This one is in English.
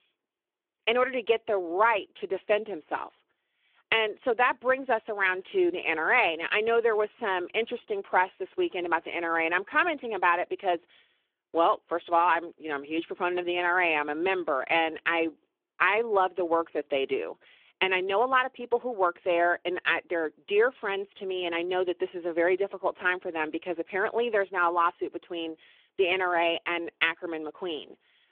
in order to get the right to defend himself and so that brings us around to the nra now i know there was some interesting press this weekend about the nra and i'm commenting about it because well first of all i'm you know i'm a huge proponent of the nra i'm a member and i i love the work that they do and I know a lot of people who work there, and they're dear friends to me. And I know that this is a very difficult time for them because apparently there's now a lawsuit between the NRA and Ackerman McQueen.